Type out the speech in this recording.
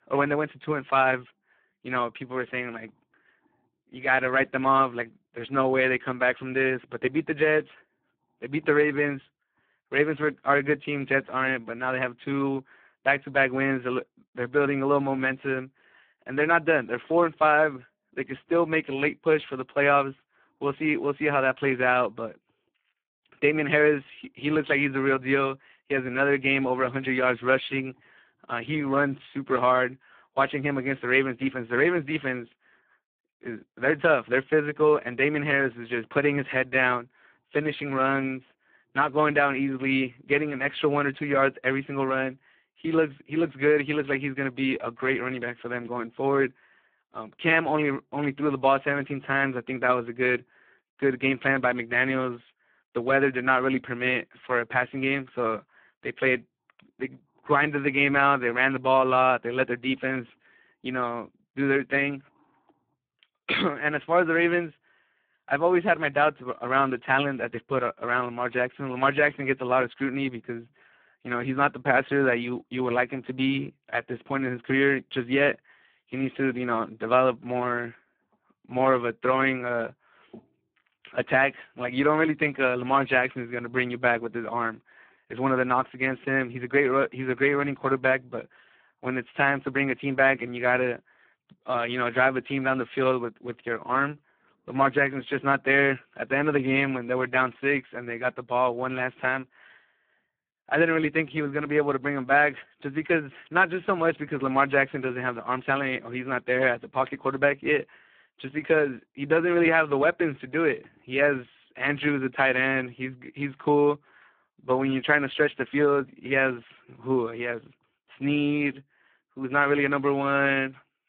or when they went to two and five, you know, people were saying, like, you got to write them off. Like, there's no way they come back from this. But they beat the Jets. They beat the Ravens. Ravens are a good team. Jets aren't. But now they have two back to back wins. They're building a little momentum. And they're not done. They're four and five. They can still make a late push for the playoffs. We'll see. We'll see how that plays out. But Damian Harris—he he looks like he's a real deal. He has another game over 100 yards rushing. Uh, he runs super hard. Watching him against the Ravens defense, the Ravens defense is—they're tough. They're physical, and Damian Harris is just putting his head down, finishing runs, not going down easily, getting an extra one or two yards every single run. He looks—he looks good. He looks like he's going to be a great running back for them going forward. Um, Cam only only threw the ball 17 times. I think that was a good good game plan by McDaniels. The weather did not really permit for a passing game. So they played they grinded the game out. They ran the ball a lot. They let their defense, you know, do their thing. and as far as the Ravens, I've always had my doubts around the talent that they've put around Lamar Jackson. Lamar Jackson gets a lot of scrutiny because you know he's not the passer that you, you would like him to be at this point in his career just yet. He needs to, you know, develop more more of a throwing uh, attack. Like you don't really think uh, Lamar Jackson is going to bring you back with his arm. It's one of the knocks against him. He's a great ru- he's a great running quarterback, but when it's time to bring a team back and you got to uh, you know, drive a team down the field with, with your arm, Lamar Jackson's just not there at the end of the game when they were down 6 and they got the ball one last time. I didn't really think he was gonna be able to bring him back, just because not just so much because Lamar Jackson doesn't have the arm talent, or he's not there as a pocket quarterback yet. Just because he doesn't really have the weapons to do it. He has Andrews, a tight end. He's he's cool, but when you're trying to stretch the field, he has who he has Sneed, who's not really a number one.